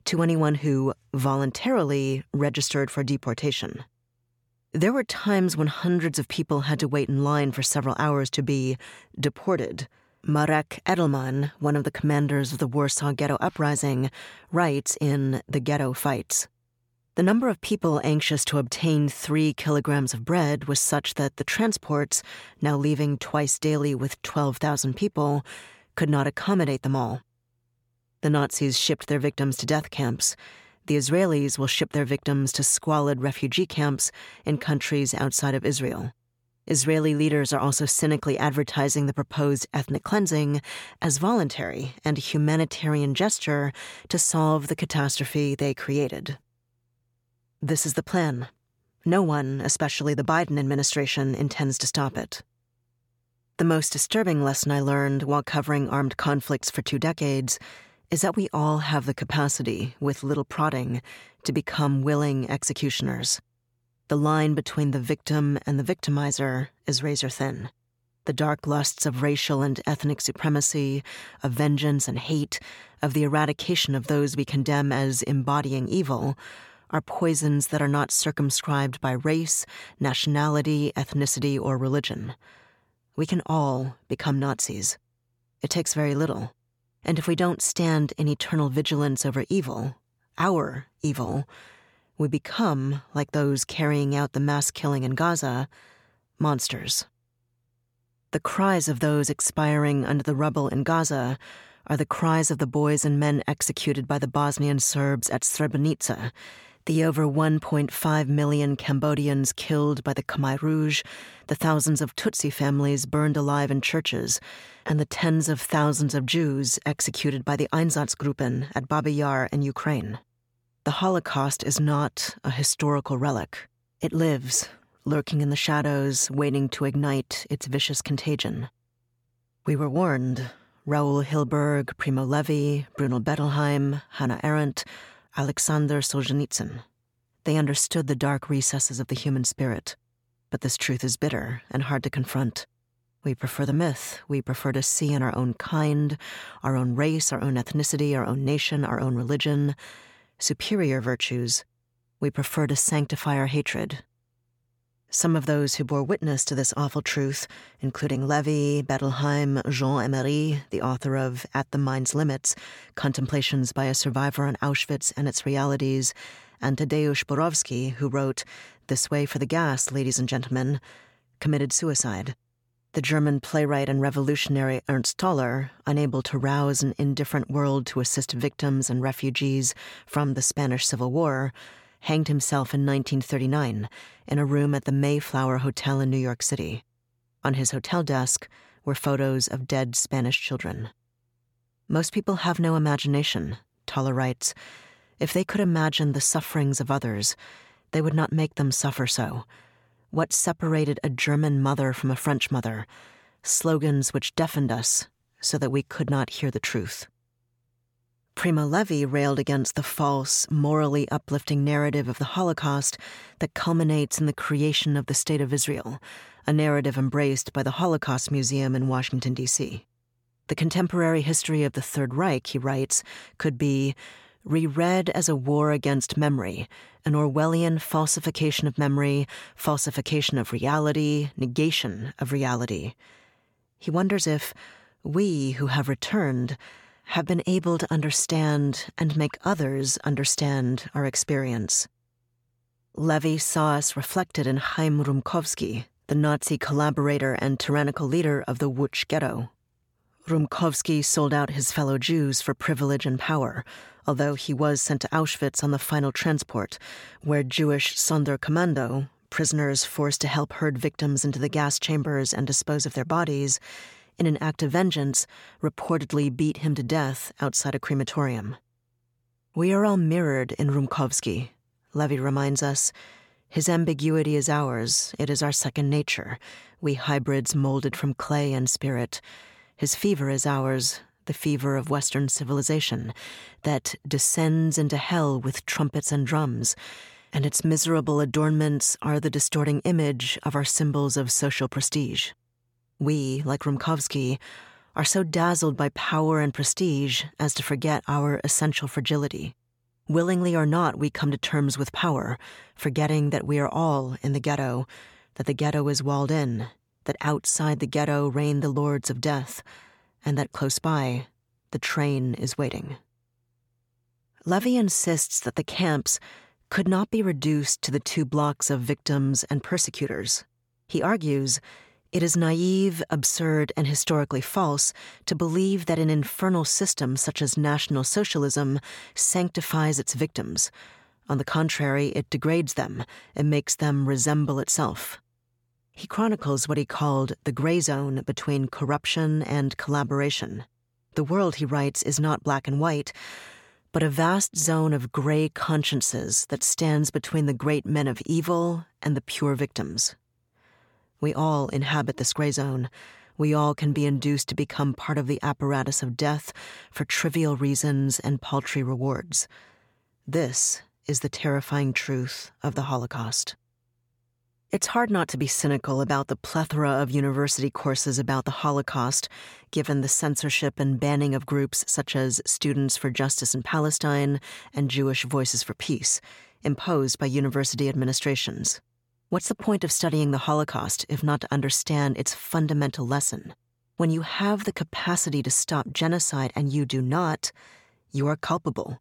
to anyone who voluntarily registered for deportation. There were times when hundreds of people had to wait in line for several hours to be deported. Marek Edelman, one of the commanders of the Warsaw Ghetto Uprising, writes in The Ghetto Fights. The number of people anxious to obtain 3 kilograms of bread was such that the transports now leaving twice daily with 12,000 people could not accommodate them all. The Nazis shipped their victims to death camps; the Israelis will ship their victims to squalid refugee camps in countries outside of Israel. Israeli leaders are also cynically advertising the proposed ethnic cleansing as voluntary and a humanitarian gesture to solve the catastrophe they created. This is the plan. No one, especially the Biden administration, intends to stop it. The most disturbing lesson I learned while covering armed conflicts for two decades is that we all have the capacity, with little prodding, to become willing executioners. The line between the victim and the victimizer is razor thin. The dark lusts of racial and ethnic supremacy, of vengeance and hate, of the eradication of those we condemn as embodying evil, are poisons that are not circumscribed by race, nationality, ethnicity, or religion. We can all become Nazis. It takes very little. And if we don't stand in eternal vigilance over evil, our evil, we become, like those carrying out the mass killing in Gaza, monsters. The cries of those expiring under the rubble in Gaza are the cries of the boys and men executed by the Bosnian Serbs at Srebrenica. The over 1.5 million Cambodians killed by the Khmer Rouge, the thousands of Tutsi families burned alive in churches, and the tens of thousands of Jews executed by the Einsatzgruppen at Babi Yar in Ukraine. The Holocaust is not a historical relic. It lives, lurking in the shadows, waiting to ignite its vicious contagion. We were warned Raoul Hilberg, Primo Levi, Bruno Bettelheim, Hannah Arendt. Alexander Solzhenitsyn. They understood the dark recesses of the human spirit. But this truth is bitter and hard to confront. We prefer the myth. We prefer to see in our own kind, our own race, our own ethnicity, our own nation, our own religion, superior virtues. We prefer to sanctify our hatred some of those who bore witness to this awful truth including levy betelheim jean emery the author of at the mind's limits contemplations by a survivor on auschwitz and its realities and tadeusz borowski who wrote this way for the gas ladies and gentlemen committed suicide the german playwright and revolutionary ernst Toller, unable to rouse an indifferent world to assist victims and refugees from the spanish civil war Hanged himself in 1939 in a room at the Mayflower Hotel in New York City. On his hotel desk were photos of dead Spanish children. Most people have no imagination, Toller writes. If they could imagine the sufferings of others, they would not make them suffer so. What separated a German mother from a French mother? Slogans which deafened us so that we could not hear the truth prima levi railed against the false morally uplifting narrative of the holocaust that culminates in the creation of the state of israel a narrative embraced by the holocaust museum in washington d.c the contemporary history of the third reich he writes could be reread as a war against memory an orwellian falsification of memory falsification of reality negation of reality he wonders if we who have returned have been able to understand and make others understand our experience. Levy saw us reflected in Heim Rumkovsky, the Nazi collaborator and tyrannical leader of the Wutsch Ghetto. Rumkovsky sold out his fellow Jews for privilege and power, although he was sent to Auschwitz on the final transport, where Jewish Sonderkommando, prisoners forced to help herd victims into the gas chambers and dispose of their bodies. In an act of vengeance, reportedly beat him to death outside a crematorium. We are all mirrored in Rumkovsky, Levy reminds us. His ambiguity is ours, it is our second nature, we hybrids molded from clay and spirit. His fever is ours, the fever of Western civilization, that descends into hell with trumpets and drums, and its miserable adornments are the distorting image of our symbols of social prestige. We, like Rumkovsky, are so dazzled by power and prestige as to forget our essential fragility. Willingly or not, we come to terms with power, forgetting that we are all in the ghetto, that the ghetto is walled in, that outside the ghetto reign the lords of death, and that close by, the train is waiting. Levy insists that the camps could not be reduced to the two blocks of victims and persecutors. He argues, it is naive, absurd, and historically false to believe that an infernal system such as National Socialism sanctifies its victims. On the contrary, it degrades them and makes them resemble itself. He chronicles what he called the gray zone between corruption and collaboration. The world, he writes, is not black and white, but a vast zone of gray consciences that stands between the great men of evil and the pure victims. We all inhabit this gray zone. We all can be induced to become part of the apparatus of death for trivial reasons and paltry rewards. This is the terrifying truth of the Holocaust. It's hard not to be cynical about the plethora of university courses about the Holocaust, given the censorship and banning of groups such as Students for Justice in Palestine and Jewish Voices for Peace imposed by university administrations. What's the point of studying the Holocaust if not to understand its fundamental lesson? When you have the capacity to stop genocide and you do not, you are culpable.